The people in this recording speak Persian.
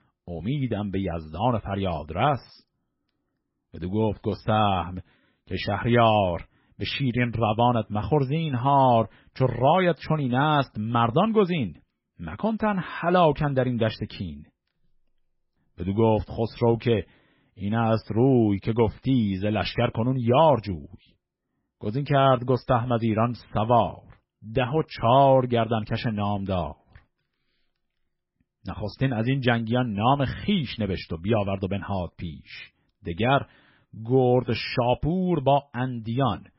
امیدم به یزدان فریاد رس به دو گفت گستهم که شهریار به شیرین روانت مخورزین هار چو رایت چنین است مردان گزین مکن تن حلاکن در این دشت کین به گفت خسرو که این است روی که گفتی ز لشکر کنون یارجوی جوی گزین کرد گستهم از ایران سوار ده و چار گردنکش نامدار نخستین از این جنگیان نام خیش نوشت و بیاورد و بنهاد پیش دگر گرد شاپور با اندیان